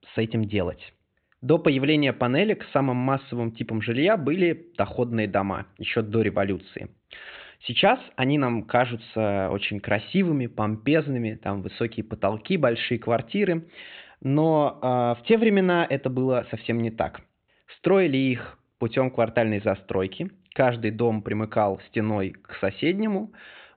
с этим делать. До появления панелек самым массовым типом жилья были доходные дома еще до революции. Сейчас они нам кажутся очень красивыми, помпезными, там высокие потолки, большие квартиры, но э, в те времена это было совсем не так. Строили их путем квартальной застройки. Каждый дом примыкал стеной к соседнему